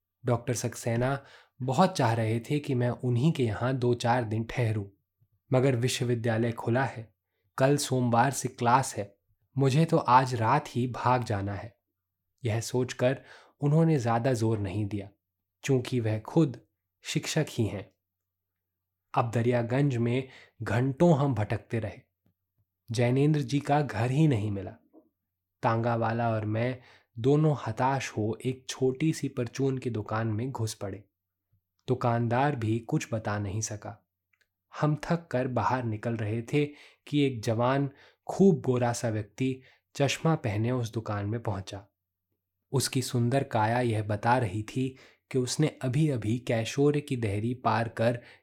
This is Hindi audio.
डॉक्टर सक्सेना बहुत चाह रहे थे कि मैं उन्हीं के यहाँ दो चार दिन ठहरूँ मगर विश्वविद्यालय खुला है कल सोमवार से क्लास है मुझे तो आज रात ही भाग जाना है यह सोचकर उन्होंने ज्यादा जोर नहीं दिया क्योंकि वह खुद शिक्षक ही हैं। अब दरियागंज में घंटों हम भटकते रहे जैनेन्द्र जी का घर ही नहीं मिला तांगा वाला और मैं दोनों हताश हो एक छोटी सी परचून की दुकान में घुस पड़े दुकानदार तो भी कुछ बता नहीं सका हम थक कर बाहर निकल रहे थे कि एक जवान खूब गोरा सा व्यक्ति चश्मा पहने उस दुकान में पहुंचा उसकी सुंदर काया यह बता रही थी कि उसने अभी अभी कैशोर की दहरी पार कर